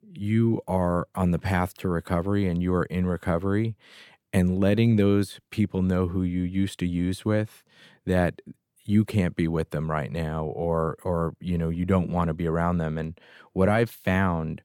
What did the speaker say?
you are on the path to recovery and you are in recovery and letting those people know who you used to use with that you can't be with them right now or, or, you know, you don't want to be around them. And what I've found